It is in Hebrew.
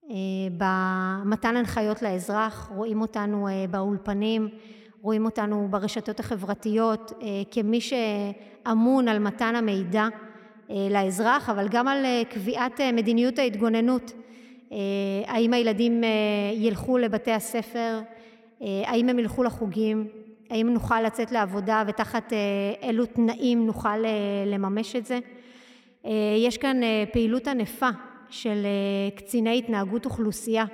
במתן הנחיות לאזרח, רואים אותנו באולפנים, רואים אותנו ברשתות החברתיות, כמי שאמון על מתן המידע לאזרח, אבל גם על קביעת מדיניות ההתגוננות. האם הילדים ילכו לבתי הספר? האם הם ילכו לחוגים? האם נוכל לצאת לעבודה ותחת אילו תנאים נוכל לממש את זה. יש כאן פעילות ענפה של קציני התנהגות אוכלוסייה